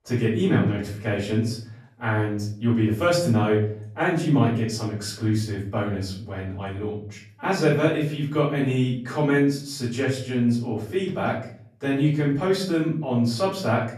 to get email notifications, and you'll be the first to know, and you might get some exclusive bonus when I launch. As ever, if you've got any comments, suggestions, or feedback, then you can post them on Substack